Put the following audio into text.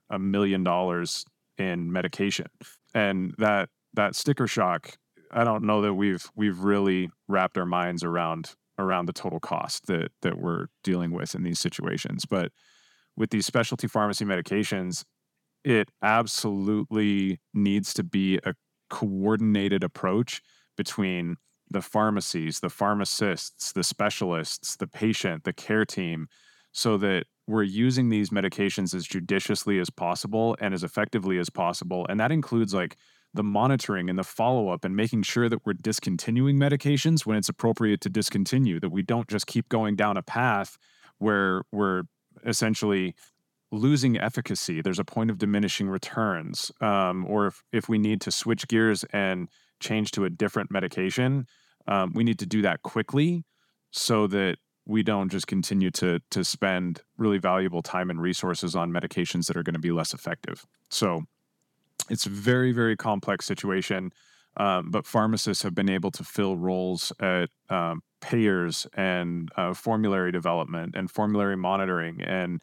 a million dollars in medication, and that that sticker shock. I don't know that we've we've really wrapped our minds around around the total cost that that we're dealing with in these situations but with these specialty pharmacy medications it absolutely needs to be a coordinated approach between the pharmacies the pharmacists the specialists the patient the care team so that we're using these medications as judiciously as possible and as effectively as possible and that includes like the monitoring and the follow-up and making sure that we're discontinuing medications when it's appropriate to discontinue, that we don't just keep going down a path where we're essentially losing efficacy. There's a point of diminishing returns. Um, or if, if we need to switch gears and change to a different medication, um, we need to do that quickly so that we don't just continue to to spend really valuable time and resources on medications that are going to be less effective. So. It's a very, very complex situation, um, but pharmacists have been able to fill roles at uh, payers and uh, formulary development and formulary monitoring and